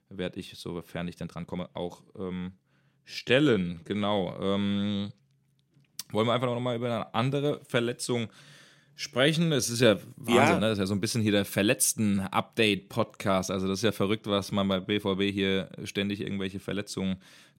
werde ich, sofern ich denn dran komme, auch ähm, stellen genau ähm, wollen wir einfach noch mal über eine andere Verletzung sprechen das ist ja Wahnsinn ja. Ne? das ist ja so ein bisschen hier der Verletzten Update Podcast also das ist ja verrückt was man bei BVB hier ständig irgendwelche Verletzungen